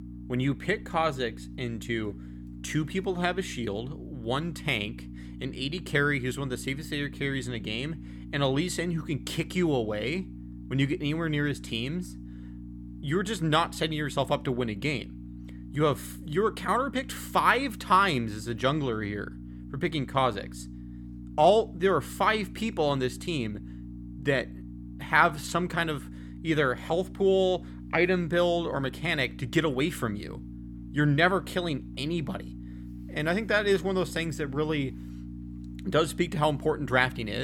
when you pick Kha'Zix into two people who have a shield, one tank, an eighty carry who's one of the safest, AD carries in a game, and a Sin who can kick you away when you get anywhere near his teams. You're just not setting yourself up to win a game. You have, you're counterpicked five times as a jungler here for picking Kha'Zix. All, there are five people on this team that have some kind of either health pool, item build, or mechanic to get away from you. You're never killing anybody. And I think that is one of those things that really does speak to how important drafting